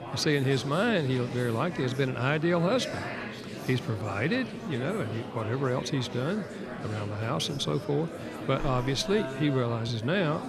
You see, in his mind, he very likely has been an ideal husband. He's provided, you know, and he, whatever else he's done around the house and so forth. But obviously, he realizes now